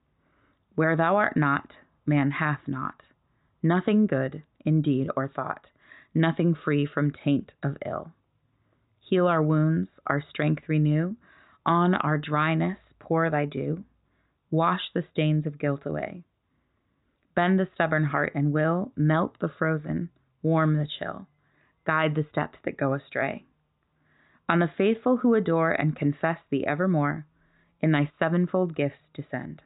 Where thou art not, man hath not. Nothing good, indeed or thought, nothing free from taint of ill. Heal our wounds, our strength renew, on our dryness pour thy dew, wash the stains of guilt away. Bend the stubborn heart and will, melt the frozen, warm the chill, guide the steps that go astray. On the faithful who adore and confess thee evermore, in thy sevenfold gifts descend.